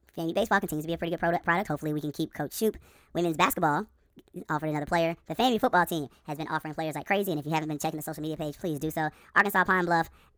Family Baseball continues to be a pretty good product. Hopefully, we can keep Coach Shoop. Women's Basketball offered another player. The Family Football Team has been offering players like crazy. And if you haven't been checking the social media page, please do so. Arkansas Pine Bluff,